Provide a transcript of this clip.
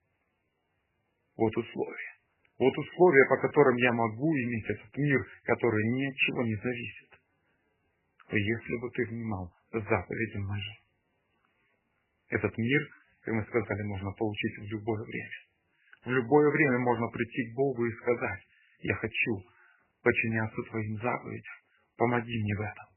Вот условия, вот условия по которым я могу иметь этот мир, который ни от чего не зависит. О если бы ты внимал заповеди моим этот мир, как мы сказали, можно получить в любое время. В любое время можно прийти к Богу и сказать, я хочу подчиняться твоим заповедям, помоги мне в этом.